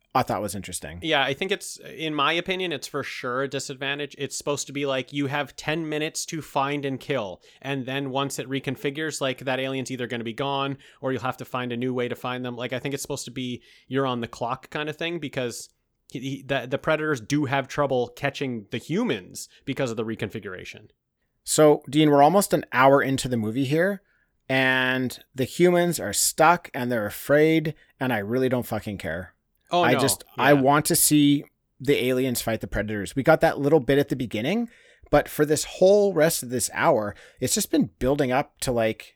I thought it was interesting. Yeah, I think it's in my opinion it's for sure a disadvantage. It's supposed to be like you have 10 minutes to find and kill and then once it reconfigures like that aliens either going to be gone or you'll have to find a new way to find them. Like I think it's supposed to be you're on the clock kind of thing because he, he, the the predators do have trouble catching the humans because of the reconfiguration. So, Dean, we're almost an hour into the movie here and the humans are stuck and they're afraid and I really don't fucking care. Oh, i no. just yeah. i want to see the aliens fight the predators we got that little bit at the beginning but for this whole rest of this hour it's just been building up to like